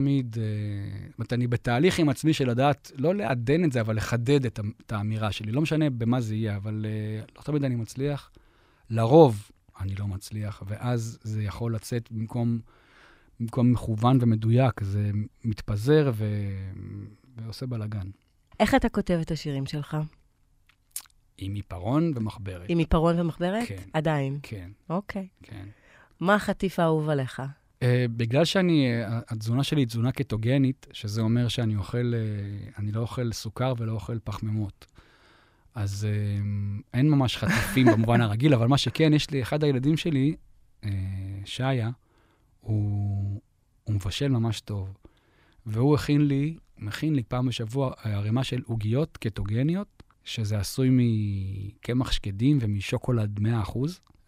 זאת אומרת, אני בתהליך עם עצמי של לדעת, לא לעדן את זה, אבל לחדד את האמירה שלי. לא משנה במה זה יהיה, אבל לא תמיד אני מצליח. לרוב אני לא מצליח, ואז זה יכול לצאת במקום... במקום מכוון ומדויק, זה מתפזר ו... ועושה בלאגן. איך אתה כותב את השירים שלך? עם עיפרון ומחברת. עם עיפרון ומחברת? כן. עדיין? כן. אוקיי. כן. מה החטיף האהוב עליך? Uh, בגלל שאני, התזונה שלי היא תזונה קטוגנית, שזה אומר שאני אוכל, uh, אני לא אוכל סוכר ולא אוכל פחמימות. אז uh, אין ממש חטיפים במובן הרגיל, אבל מה שכן, יש לי אחד הילדים שלי, uh, שיה, הוא, הוא מבשל ממש טוב, והוא הכין לי, מכין לי פעם בשבוע ערימה של עוגיות קטוגניות, שזה עשוי מקמח שקדים ומשוקולד 100%,